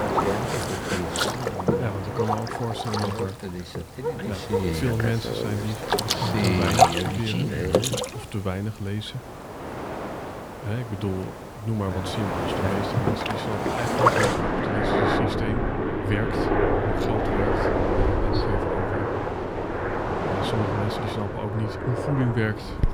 Ja, want ik kan me ook voorstellen dat er ja, veel mensen zijn die misschien te weinig studeren of te weinig lezen. Ik bedoel, ik noem maar wat simpels. De meeste mensen die snappen eigenlijk niet hoe het kapitalistische systeem werkt. Hoe geld werkt. Hadden we het net nog even over. Uh, sommige mensen die snappen ook niet hoe voeding werkt.